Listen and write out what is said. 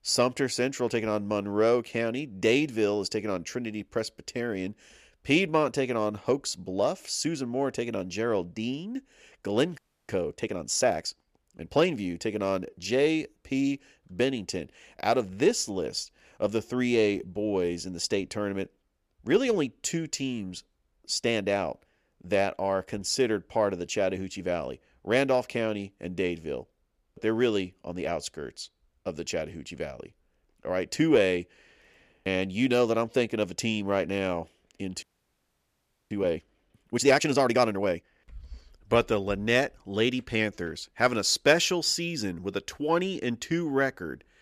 Sumter Central taking on Monroe County. Dadeville is taking on Trinity Presbyterian. Piedmont taking on Hoax Bluff. Susan Moore taking on Geraldine. Glencoe taking on Sachs. And Plainview taking on J.P. Bennington. Out of this list of the 3A boys in the state tournament, really only two teams stand out that are considered part of the Chattahoochee Valley Randolph County and Dadeville. They're really on the outskirts of the Chattahoochee Valley. All right, 2A, and you know that I'm thinking of a team right now in 2A, which the action has already got underway. But the Lynette Lady Panthers, having a special season with a 20 and 2 record,